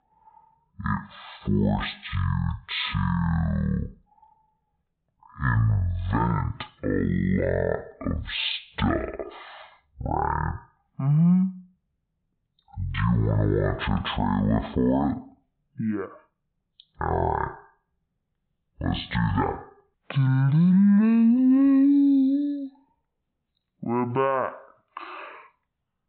it forced you to invent a lot of stuff right mm-hmm. do you want to watch a trailer for it yeah all right let's do that we're back